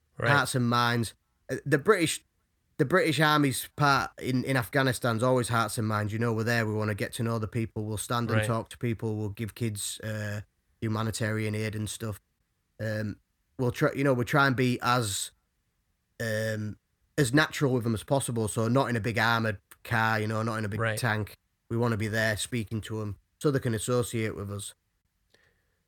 hearts and minds. The British, the British Army's part in in Afghanistan's always hearts and minds. You know, we're there. We want to get to know the people. We'll stand and right. talk to people. We'll give kids uh, humanitarian aid and stuff. Um, we'll try. You know, we we'll try and be as. Um, as natural with them as possible so not in a big armored car you know not in a big right. tank we want to be there speaking to them so they can associate with us